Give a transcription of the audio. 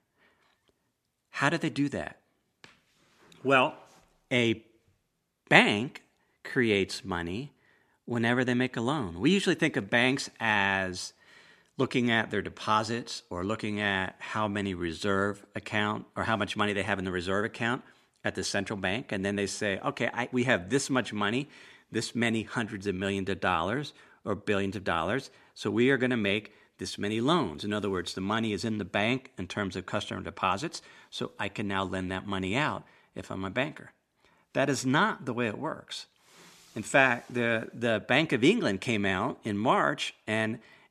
How do they do that? Well, a bank creates money whenever they make a loan. We usually think of banks as looking at their deposits or looking at how many reserve account or how much money they have in the reserve account at the central bank and then they say okay I, we have this much money this many hundreds of millions of dollars or billions of dollars so we are going to make this many loans in other words the money is in the bank in terms of customer deposits so i can now lend that money out if i'm a banker that is not the way it works in fact the, the bank of england came out in march and